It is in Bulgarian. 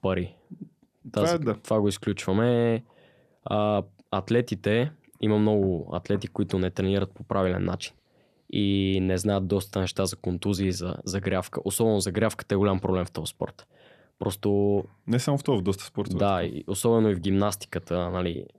пари. А, Тази, е да. Това го изключваме. А, атлетите, има много атлети, които не тренират по правилен начин. И не знаят доста неща за контузии, за, за грявка. Особено за грявката е голям проблем в този спорт. Просто. Не само в това, в доста спорт. Да, и особено и в гимнастиката. Нали,